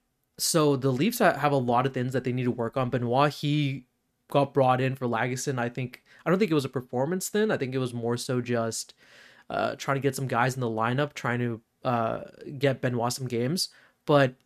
so the leafs have a lot of things that they need to work on Benoit, he got brought in for Laguson. i think i don't think it was a performance then i think it was more so just uh trying to get some guys in the lineup trying to uh, get ben Wassum games but